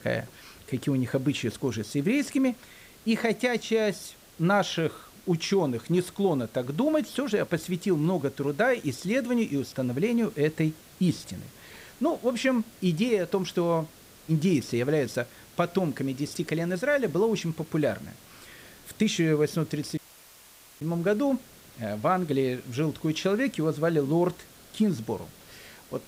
какие у них обычаи схожи с еврейскими. И хотя часть наших ученых не склонна так думать, все же я посвятил много труда исследованию и установлению этой истины. Ну, в общем, идея о том, что индейцы являются потомками десяти колен Израиля, была очень популярна. В 1837 году в Англии жил такой человек, его звали Лорд Кинсбору.